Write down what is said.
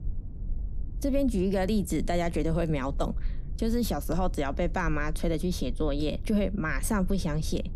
。这边举一个例子，大家绝对会秒懂：，就是小时候只要被爸妈催着去写作业，就会马上不想写